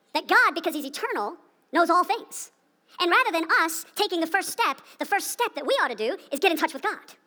That God, because He's eternal, knows all things and rather than us taking the first step the first step that we ought to do is get in touch with God